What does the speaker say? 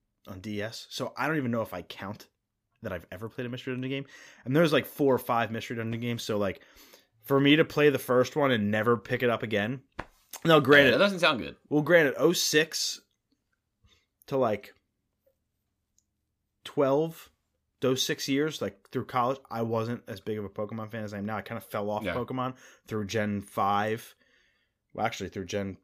on ds so i don't even know if i count that I've ever played a mystery dungeon game. And there's like four or five mystery dungeon games, so like for me to play the first one and never pick it up again. No, granted. Yeah, that doesn't sound good. Well, granted 06 to like 12 those 6 years like through college I wasn't as big of a Pokémon fan as I am now. I kind of fell off yeah. Pokémon through gen 5. Well, actually through gen